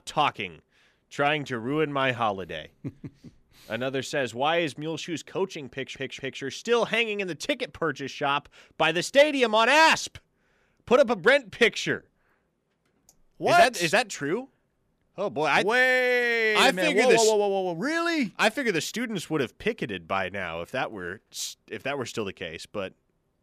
talking. Trying to ruin my holiday. Another says, "Why is Shoe's coaching picture still hanging in the ticket purchase shop by the stadium on ASP?" Put up a Brent picture. What is that, is that true? Oh boy! I, Wait! I, I figure this. Whoa, whoa, whoa, whoa, Really? I figure the students would have picketed by now if that were st- if that were still the case, but.